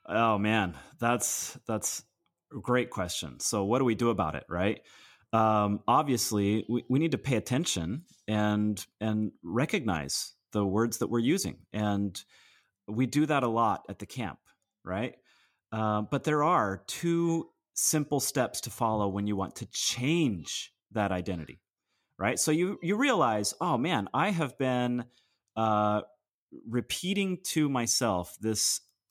Oh man, that's, that's a great question. So what do we do about it? Right. Um, obviously we, we need to pay attention and, and recognize the words that we're using. And we do that a lot at the camp. Right. Um, uh, but there are two simple steps to follow when you want to change that identity right so you you realize oh man i have been uh repeating to myself this